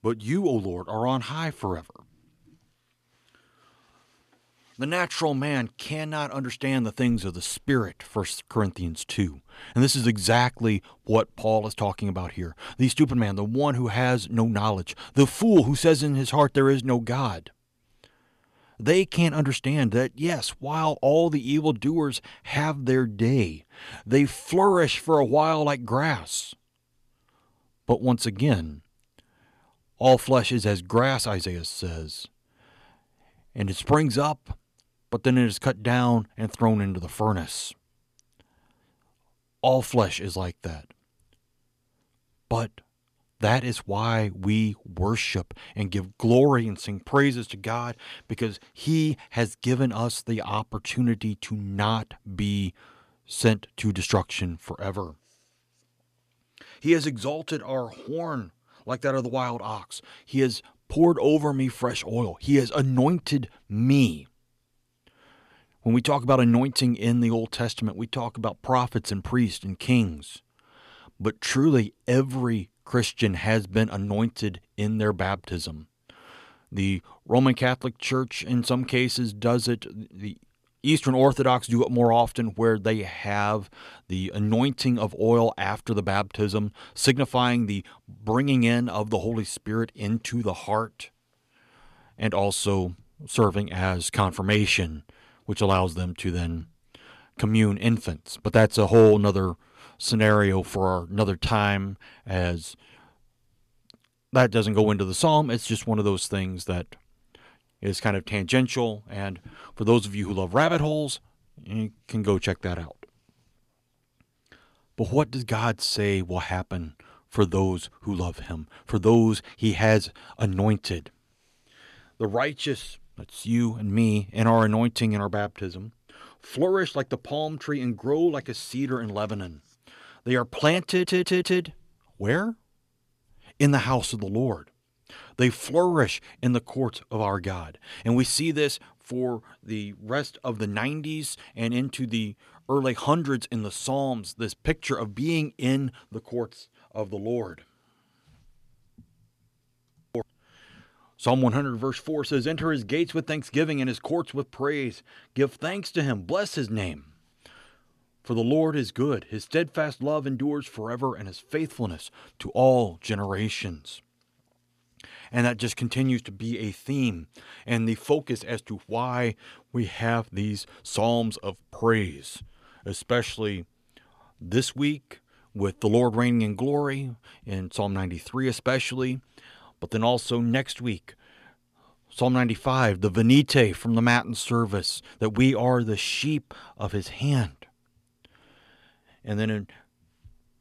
But you, O oh Lord, are on high forever. The natural man cannot understand the things of the Spirit, 1 Corinthians 2. And this is exactly what Paul is talking about here. The stupid man, the one who has no knowledge, the fool who says in his heart there is no God. They can't understand that, yes, while all the evildoers have their day, they flourish for a while like grass. But once again, all flesh is as grass, Isaiah says, and it springs up, but then it is cut down and thrown into the furnace. All flesh is like that. But that is why we worship and give glory and sing praises to God because He has given us the opportunity to not be sent to destruction forever. He has exalted our horn like that of the wild ox. He has poured over me fresh oil. He has anointed me. When we talk about anointing in the Old Testament, we talk about prophets and priests and kings, but truly, every Christian has been anointed in their baptism the Roman Catholic Church in some cases does it the Eastern Orthodox do it more often where they have the anointing of oil after the baptism signifying the bringing in of the holy spirit into the heart and also serving as confirmation which allows them to then commune infants but that's a whole another Scenario for another time as that doesn't go into the psalm. It's just one of those things that is kind of tangential. And for those of you who love rabbit holes, you can go check that out. But what does God say will happen for those who love Him, for those He has anointed? The righteous, that's you and me, in our anointing and our baptism, flourish like the palm tree and grow like a cedar in Lebanon. They are planted where? In the house of the Lord. They flourish in the courts of our God. And we see this for the rest of the 90s and into the early hundreds in the Psalms, this picture of being in the courts of the Lord. Psalm 100, verse 4 says Enter his gates with thanksgiving and his courts with praise. Give thanks to him. Bless his name. For the Lord is good. His steadfast love endures forever and his faithfulness to all generations. And that just continues to be a theme and the focus as to why we have these Psalms of praise, especially this week with the Lord reigning in glory in Psalm 93, especially, but then also next week, Psalm 95, the Venite from the Matin service, that we are the sheep of his hand. And then in